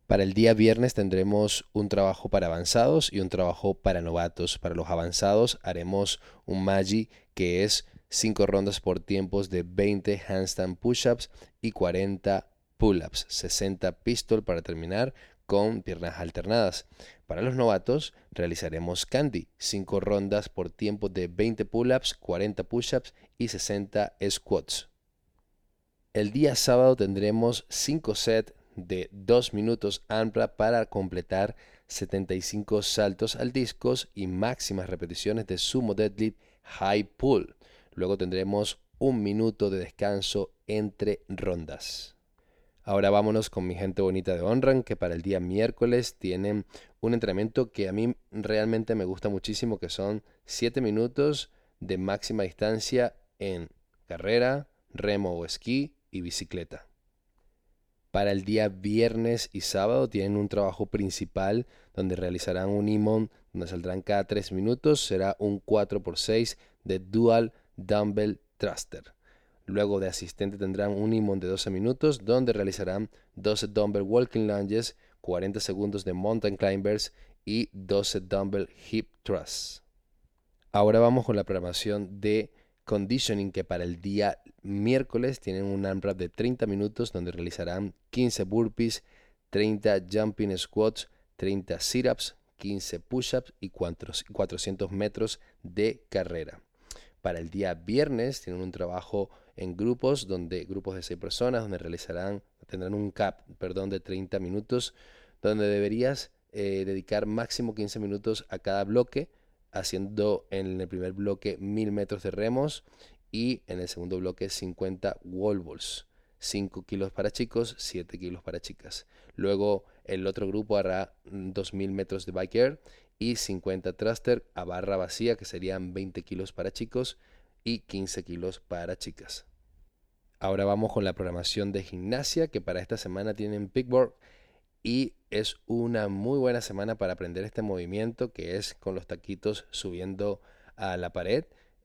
Para el día viernes tendremos un trabajo para avanzados y un trabajo para novatos. Para los avanzados haremos un magi que es 5 rondas por tiempos de 20 handstand push-ups y 40 Pull-ups, 60 pistol para terminar con piernas alternadas. Para los novatos realizaremos Candy, 5 rondas por tiempo de 20 pull-ups, 40 push-ups y 60 squats. El día sábado tendremos 5 sets de 2 minutos amplia para completar 75 saltos al discos y máximas repeticiones de sumo deadlift high pull. Luego tendremos 1 minuto de descanso entre rondas. Ahora vámonos con mi gente bonita de Honran que para el día miércoles tienen un entrenamiento que a mí realmente me gusta muchísimo que son 7 minutos de máxima distancia en carrera, remo o esquí y bicicleta. Para el día viernes y sábado tienen un trabajo principal donde realizarán un imón donde saldrán cada 3 minutos será un 4x6 de Dual Dumbbell Thruster. Luego de asistente tendrán un imón de 12 minutos donde realizarán 12 dumbbell walking lunges, 40 segundos de mountain climbers y 12 dumbbell hip thrusts. Ahora vamos con la programación de conditioning que para el día miércoles tienen un AMRAP de 30 minutos donde realizarán 15 burpees, 30 jumping squats, 30 sit-ups, 15 push-ups y 400 metros de carrera. Para el día viernes tienen un trabajo en grupos, donde, grupos de seis personas, donde realizarán, tendrán un cap perdón de 30 minutos, donde deberías eh, dedicar máximo 15 minutos a cada bloque, haciendo en el primer bloque 1000 metros de remos y en el segundo bloque 50 walls. Wall 5 kilos para chicos, 7 kilos para chicas. Luego el otro grupo hará 2000 metros de biker y 50 thruster a barra vacía, que serían 20 kilos para chicos. Y 15 kilos para chicas. Ahora vamos con la programación de gimnasia que para esta semana tienen Pickboard y es una muy buena semana para aprender este movimiento que es con los taquitos subiendo a la pared.